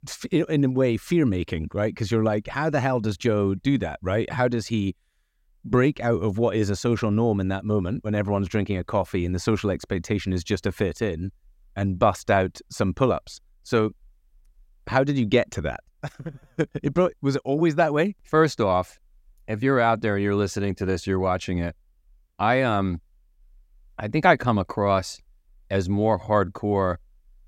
in a way fear making right because you're like how the hell does Joe do that right how does he break out of what is a social norm in that moment when everyone's drinking a coffee and the social expectation is just to fit in and bust out some pull-ups. So how did you get to that? it brought, was it always that way? First off, if you're out there, you're listening to this, you're watching it, I um I think I come across as more hardcore